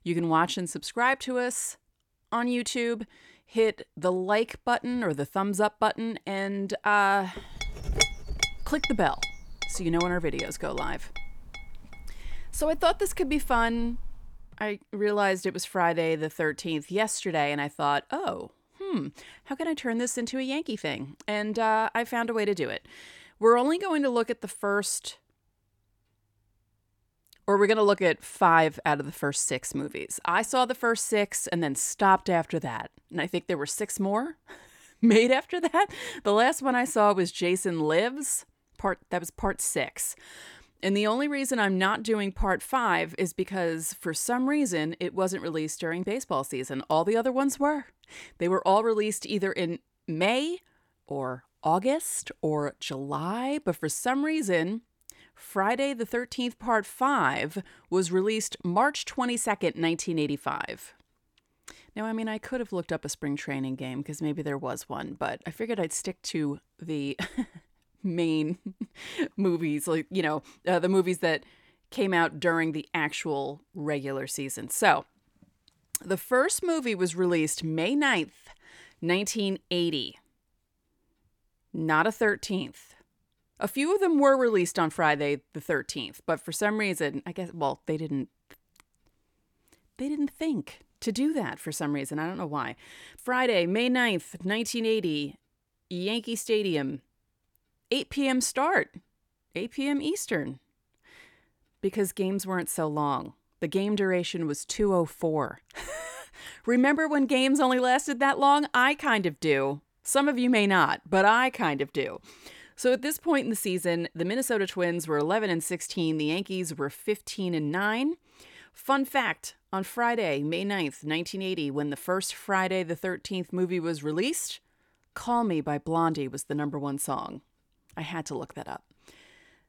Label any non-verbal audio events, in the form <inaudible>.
You can watch and subscribe to us on YouTube. Hit the like button or the thumbs up button, and uh, click the bell so you know when our videos go live. So I thought this could be fun. I realized it was Friday the thirteenth yesterday, and I thought, oh. How can I turn this into a Yankee thing? And uh, I found a way to do it. We're only going to look at the first, or we're going to look at five out of the first six movies. I saw the first six and then stopped after that. And I think there were six more <laughs> made after that. The last one I saw was Jason Lives Part. That was Part Six. And the only reason I'm not doing Part Five is because for some reason it wasn't released during baseball season. All the other ones were. They were all released either in May or August or July, but for some reason, Friday the 13th, part five, was released March 22nd, 1985. Now, I mean, I could have looked up a spring training game because maybe there was one, but I figured I'd stick to the <laughs> main <laughs> movies, like, you know, uh, the movies that came out during the actual regular season. So the first movie was released may 9th 1980 not a 13th a few of them were released on friday the 13th but for some reason i guess well they didn't they didn't think to do that for some reason i don't know why friday may 9th 1980 yankee stadium 8 p.m start 8 p.m eastern because games weren't so long the game duration was 204. <laughs> Remember when games only lasted that long? I kind of do. Some of you may not, but I kind of do. So at this point in the season, the Minnesota Twins were 11 and 16, the Yankees were 15 and 9. Fun fact on Friday, May 9th, 1980, when the first Friday the 13th movie was released, Call Me by Blondie was the number one song. I had to look that up.